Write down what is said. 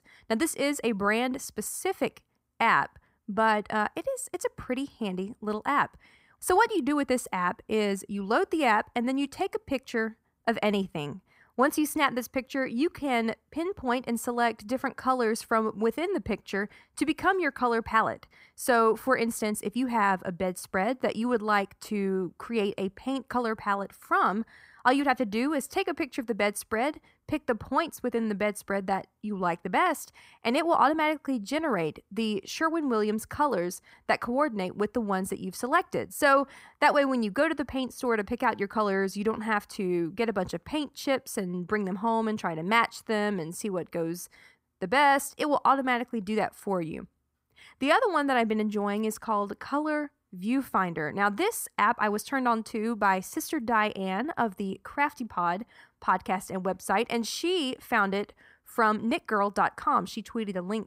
now this is a brand specific app but uh, it is it's a pretty handy little app so what you do with this app is you load the app and then you take a picture of anything once you snap this picture you can pinpoint and select different colors from within the picture to become your color palette so for instance if you have a bedspread that you would like to create a paint color palette from all you'd have to do is take a picture of the bedspread, pick the points within the bedspread that you like the best, and it will automatically generate the Sherwin Williams colors that coordinate with the ones that you've selected. So that way, when you go to the paint store to pick out your colors, you don't have to get a bunch of paint chips and bring them home and try to match them and see what goes the best. It will automatically do that for you. The other one that I've been enjoying is called Color. Viewfinder. Now, this app I was turned on to by Sister Diane of the Crafty Pod podcast and website, and she found it from Nickgirl.com. She tweeted a link